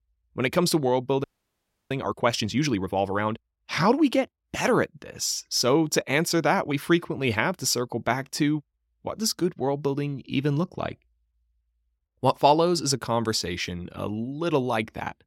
When it comes to world building, our questions usually revolve around how do we get better at this? So, to answer that, we frequently have to circle back to what does good world building even look like? What follows is a conversation a little like that,